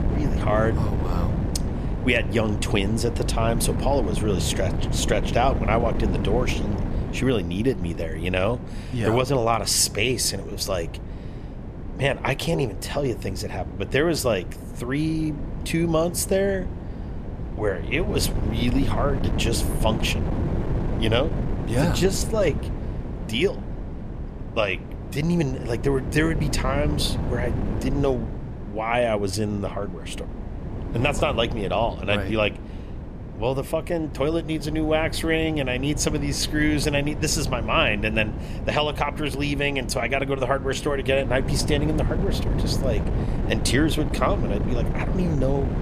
really hard oh wow we had young twins at the time so paula was really stretched stretched out when i walked in the door she she really needed me there you know yeah. there wasn't a lot of space and it was like man i can't even tell you things that happened but there was like three two months there where it was really hard to just function you know yeah to just like deal like didn't even like there were there would be times where i didn't know why i was in the hardware store and oh, that's wow. not like me at all and right. i'd be like well the fucking toilet needs a new wax ring and i need some of these screws and i need this is my mind and then the helicopter's leaving and so i got to go to the hardware store to get it and i'd be standing in the hardware store just like and tears would come and i'd be like i don't even know